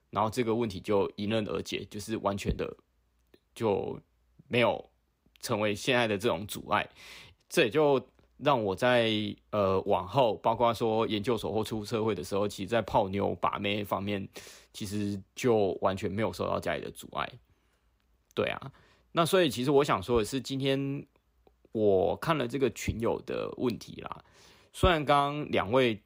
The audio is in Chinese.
，然后这个问题就迎刃而解，就是完全的就没有成为现在的这种阻碍，这也就。让我在呃往后，包括说研究所或出社会的时候，其实在泡妞、把妹方面，其实就完全没有受到家里的阻碍。对啊，那所以其实我想说的是，今天我看了这个群友的问题啦，虽然刚刚两位